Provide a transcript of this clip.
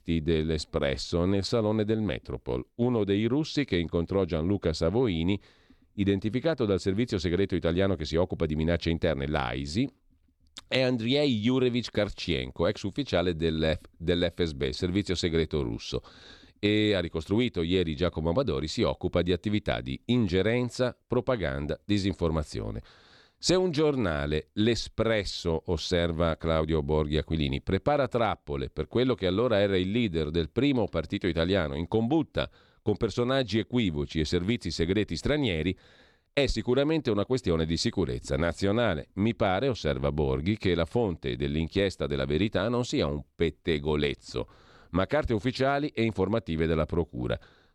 dell'Espresso nel salone del Metropol, uno dei russi che incontrò Gianluca Savoini, identificato dal servizio segreto italiano che si occupa di minacce interne, l'Aisi, è Andrei Jurevich Karcienko, ex ufficiale dell'F, dell'FSB, servizio segreto russo, e ha ricostruito ieri Giacomo Amadori, si occupa di attività di ingerenza, propaganda, disinformazione. Se un giornale, l'Espresso, osserva Claudio Borghi Aquilini, prepara trappole per quello che allora era il leader del primo partito italiano in combutta con personaggi equivoci e servizi segreti stranieri è sicuramente una questione di sicurezza nazionale. Mi pare, osserva Borghi, che la fonte dell'inchiesta della verità non sia un pettegolezzo, ma carte ufficiali e informative della Procura.